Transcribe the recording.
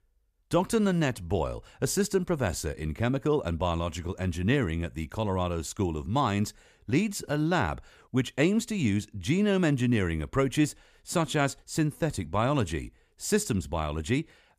Dr. Nanette Boyle, Assistant Professor in Chemical and Biological Engineering at the Colorado School of Mines, leads a lab which aims to use genome engineering approaches such as synthetic biology, systems biology,